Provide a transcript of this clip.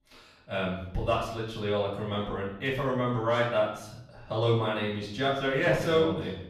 but that's literally all I can remember. And if I remember right, that's Hello, my name is Jack. So, yeah, what so